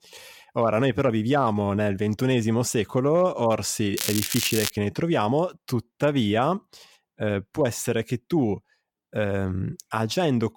Ora, noi però viviamo nel ventunesimo secolo, orsi è difficile che ne troviamo. Tuttavia, eh, può essere che tu, eh, agendo